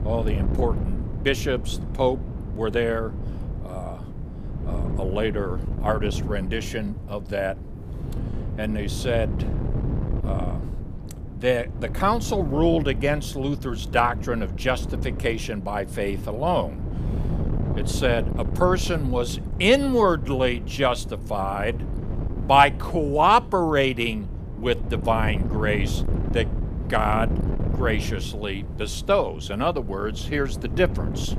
All the important bishops, the Pope, were there. Uh, uh, a later artist rendition of that, and they said uh, that the council ruled against Luther's doctrine of justification by faith alone. It said, a person was inwardly justified by cooperating with divine grace that God graciously bestows. In other words, here's the difference.